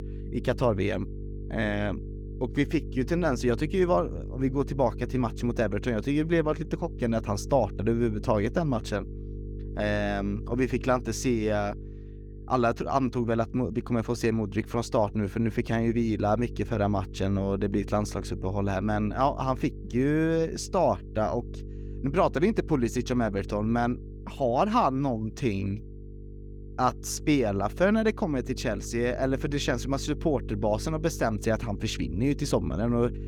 i Qatar-VM. Eh, och vi fick ju tendenser, jag tycker ju var, om vi går tillbaka till matchen mot Everton, jag tycker det blev lite chockande att han startade överhuvudtaget den matchen. Ehm, och vi fick inte se, alla tog, antog väl att Mo, vi kommer få se Modric från start nu för nu fick han ju vila mycket förra matchen och det blir ett landslagsuppehåll här. Men ja, han fick ju starta och nu pratade vi inte Pulisic om Everton, men har han någonting att spela för när det kommer till Chelsea, eller för det känns som att supporterbasen har bestämt sig att han försvinner ju till sommaren. Och